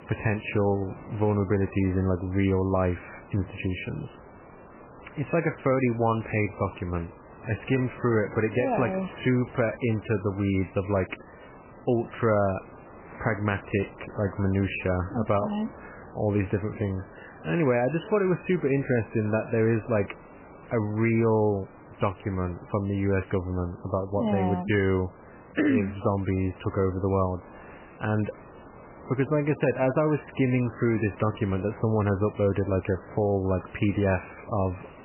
potential vulnerabilities in like real life institutions. It's like a 31 page document. I skimmed through it, but it gets Whoa. like super into the weeds of like ultra pragmatic, like minutiae about know. all these different things. And anyway, I just thought it was super interesting that there is like a real document from the US government about what yeah. they would do. if zombies took over the world and because like i said as i was skimming through this document that someone has uploaded like a full like pdf of